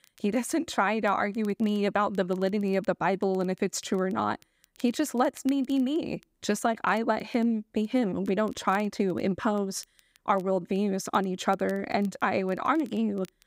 He doesn't try to argue with me about the validity of the Bible and if it's true or not. He just lets me be me, just like I let him be him. We don't try to impose our worldviews on each other. And I would argue